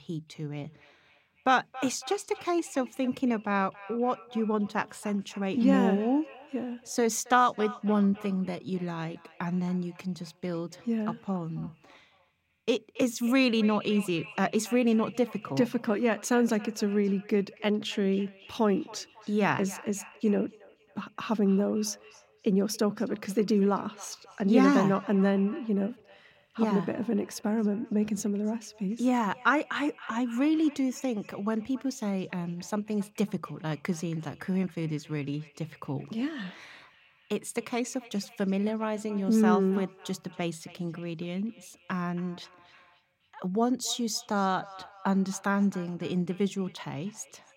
heat to it but it's just a case of thinking about what you want to accentuate yeah. more yeah. So start with one thing that you like, and then you can just build yeah. upon. It is really not easy. Uh, it's really not difficult. Difficult. Yeah. It sounds like it's a really good entry point. Yeah. As, as you know, having those in your stock because they do last, and you yeah, know, they're not. And then you know. Having yeah. a bit of an experiment making some of the recipes. Yeah. I I, I really do think when people say um, something's difficult like cuisines, like Korean food is really difficult. Yeah. It's the case of just familiarizing yourself mm. with just the basic ingredients and once you start understanding the individual taste